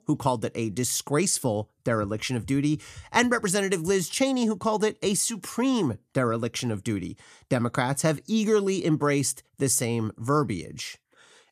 who called it a disgraceful dereliction of duty, and Representative Liz Cheney who called it a supreme dereliction of duty. Democrats have eagerly embraced the same verbiage